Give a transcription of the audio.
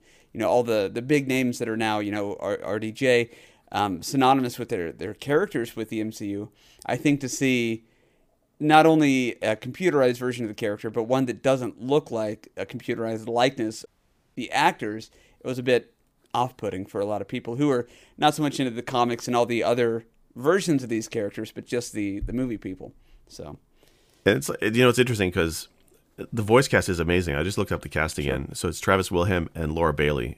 you know all the, the big names that are now you know RDJ um, synonymous with their, their characters with the MCU. I think to see not only a computerized version of the character but one that doesn't look like a computerized likeness the actors, it was a bit off putting for a lot of people who are not so much into the comics and all the other versions of these characters, but just the the movie people. So. And it's, you know, it's interesting because the voice cast is amazing. I just looked up the cast again. Sure. So it's Travis Wilhelm and Laura Bailey. Uh,